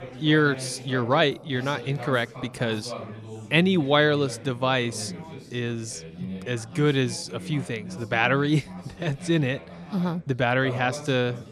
you're you're right you're not incorrect because any wireless device is as good as a few things. The battery that's in it, uh-huh. the battery has to